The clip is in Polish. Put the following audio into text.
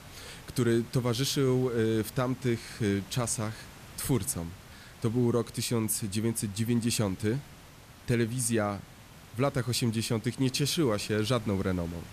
który towarzyszył w tamtych czasach twórcom. To był rok 1990, telewizja w latach 80. nie cieszyła się żadną renomą.